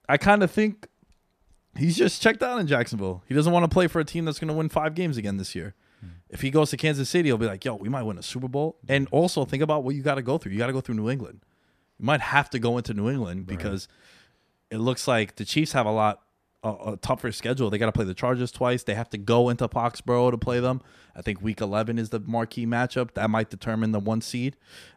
I kind of think. He's just checked out in Jacksonville. He doesn't want to play for a team that's going to win five games again this year. Mm. If he goes to Kansas City, he'll be like, yo, we might win a Super Bowl. And also think about what you got to go through. You got to go through New England. You might have to go into New England because it looks like the Chiefs have a lot. A, a tougher schedule they got to play the Chargers twice they have to go into poxborough to play them i think week 11 is the marquee matchup that might determine the one seed